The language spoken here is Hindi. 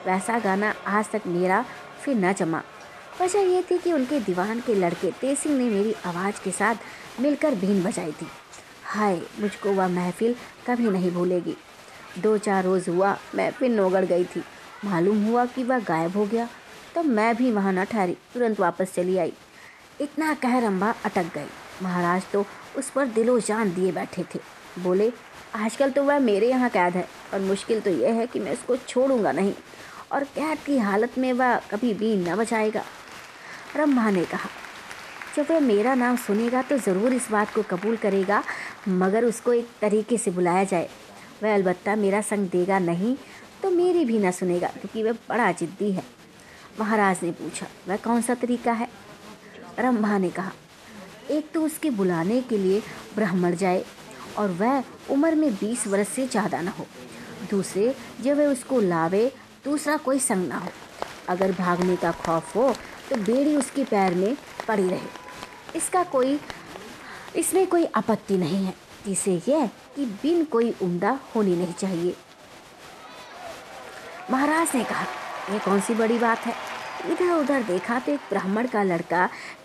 वैसा गाना आज तक मेरा फिर न जमा वजह यह थी कि उनके दीवान के लड़के तेज सिंह ने मेरी आवाज़ के साथ मिलकर बीन बजाई थी हाय मुझको वह महफिल कभी नहीं भूलेगी दो चार रोज हुआ मैं फिर नोगढ़ गई थी मालूम हुआ कि वह गायब हो गया तब तो मैं भी वहाँ न ठहरी तुरंत वापस चली आई इतना कहरम्बा अटक गई महाराज तो उस पर दिलो जान दिए बैठे थे बोले आजकल तो वह मेरे यहाँ कैद है पर मुश्किल तो यह है कि मैं उसको छोड़ूंगा नहीं और कैद की हालत में वह कभी बीन न बचाएगा रम्भा ने कहा जब वह मेरा नाम सुनेगा तो ज़रूर इस बात को कबूल करेगा मगर उसको एक तरीके से बुलाया जाए वह अलबत्त मेरा संग देगा नहीं तो मेरी भी ना सुनेगा क्योंकि वह बड़ा जिद्दी है महाराज ने पूछा वह कौन सा तरीका है रम्भा ने कहा एक तो उसके बुलाने के लिए ब्राह्मण जाए और वह उम्र में बीस वर्ष से ज़्यादा ना हो दूसरे जब वह उसको लावे दूसरा कोई संग ना हो अगर भागने का खौफ हो तो बेड़ी उसके पैर में पड़ी रहे। इसका कोई, इसमें कोई कोई इसमें आपत्ति नहीं है। जिसे ये कि बिन उम्दा होनी नहीं चाहिए महाराज ने कहा यह कौन सी बड़ी बात है इधर उधर देखा तो एक ब्राह्मण का लड़का